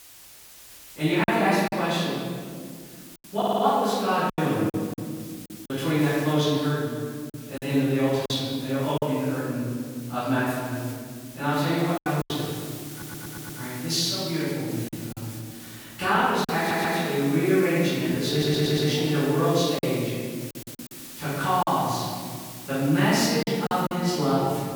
And you have to ask the question: What was God doing between that closing curtain at the end of the Old Testament, the opening curtain of Matthew? And I'll tell you what God was doing. All right, this is so beautiful when you think about it. God was actually rearranging and positioning the world stage to cause. The message of his love